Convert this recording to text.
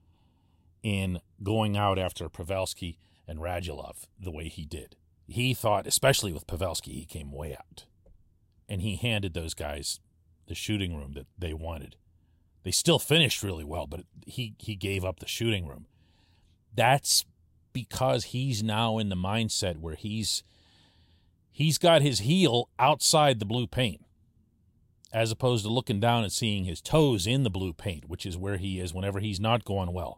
in going out after Pavelski and Radulov the way he did. He thought, especially with Pavelski, he came way out. And he handed those guys the shooting room that they wanted they still finished really well but he, he gave up the shooting room. that's because he's now in the mindset where he's he's got his heel outside the blue paint as opposed to looking down and seeing his toes in the blue paint which is where he is whenever he's not going well